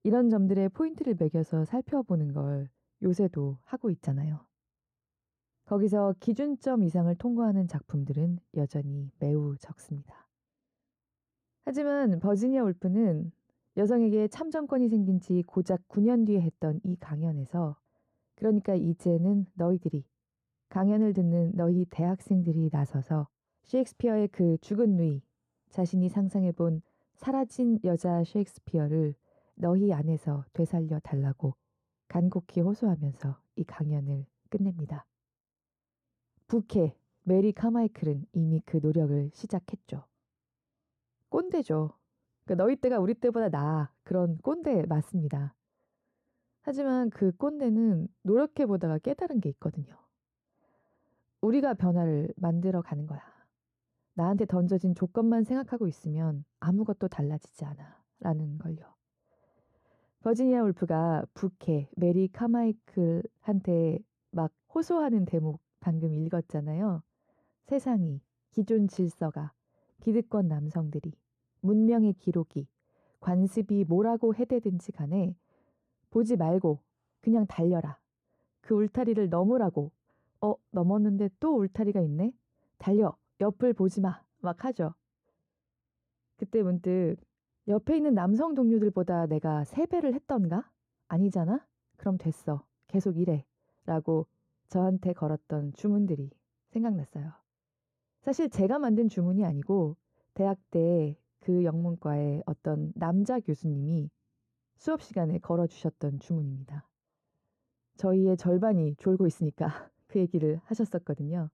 이런 점들의 포인트를 매겨서 살펴보는 걸 요새도 하고 있잖아요. 거기서 기준점 이상을 통과하는 작품들은 여전히 매우 적습니다. 하지만 버지니아 울프는 여성에게 참정권이 생긴 지 고작 9년 뒤에 했던 이 강연에서 그러니까 이제는 너희들이 강연을 듣는 너희 대학생들이 나서서 셰익스피어의 그 죽은 루이, 자신이 상상해 본 사라진 여자 셰익스피어를 너희 안에서 되살려 달라고 간곡히 호소하면서 이 강연을 끝냅니다. 북해 메리 카마이클은 이미 그 노력을 시작했죠. 꼰대죠. 너희 때가 우리 때보다 나아 그런 꼰대 맞습니다. 하지만 그 꼰대는 노력해 보다가 깨달은 게 있거든요. 우리가 변화를 만들어 가는 거야. 나한테 던져진 조건만 생각하고 있으면 아무것도 달라지지 않아라는 걸요. 버지니아 울프가 부캐 메리 카마이클한테 막 호소하는 대목 방금 읽었잖아요. 세상이 기존 질서가 기득권 남성들이 문명의 기록이 관습이 뭐라고 해대든지간에 보지 말고 그냥 달려라. 그 울타리를 넘으라고. 어, 넘었는데 또 울타리가 있네. 달려 옆을 보지 마. 막 하죠. 그때 문득 옆에 있는 남성 동료들보다 내가 세배를 했던가? 아니잖아. 그럼 됐어. 계속 이래. 라고 저한테 걸었던 주문들이 생각났어요. 사실 제가 만든 주문이 아니고 대학 때그 영문과의 어떤 남자 교수님이 수업 시간에 걸어주셨던 주문입니다. 저희의 절반이 졸고 있으니까. 그 얘기를 하셨었거든요.